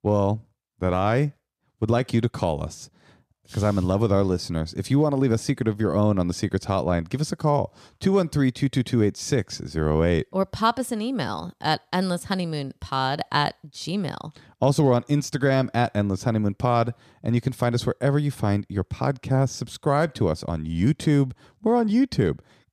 well that i would like you to call us because I'm in love with our listeners. If you want to leave a secret of your own on the Secrets Hotline, give us a call, 213 222 8608. Or pop us an email at endlesshoneymoonpod at gmail. Also, we're on Instagram at endlesshoneymoonpod. And you can find us wherever you find your podcast. Subscribe to us on YouTube. We're on YouTube.